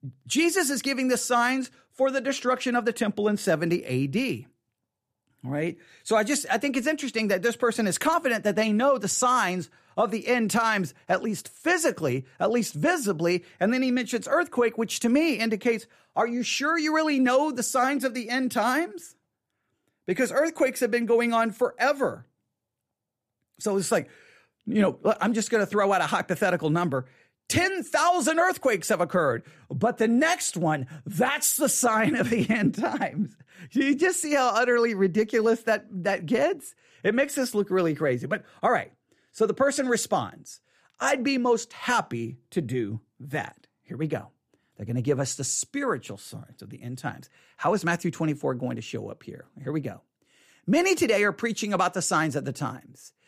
Jesus is giving the signs for the destruction of the temple in 70 AD right so i just i think it's interesting that this person is confident that they know the signs of the end times at least physically at least visibly and then he mentions earthquake which to me indicates are you sure you really know the signs of the end times because earthquakes have been going on forever so it's like you know i'm just going to throw out a hypothetical number 10,000 earthquakes have occurred, but the next one, that's the sign of the end times. Do you just see how utterly ridiculous that, that gets? It makes us look really crazy. but all right, so the person responds, "I'd be most happy to do that. Here we go. They're going to give us the spiritual signs of the end times. How is Matthew 24 going to show up here? Here we go. Many today are preaching about the signs of the times.